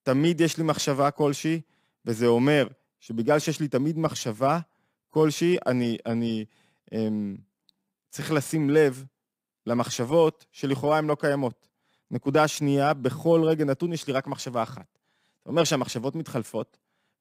תמיד יש לי מחשבה כלשהי, וזה אומר שבגלל שיש לי תמיד מחשבה, כלשהי, אני, אני הם, צריך לשים לב למחשבות שלכאורה הן לא קיימות. נקודה שנייה, בכל רגע נתון יש לי רק מחשבה אחת. זה אומר שהמחשבות מתחלפות,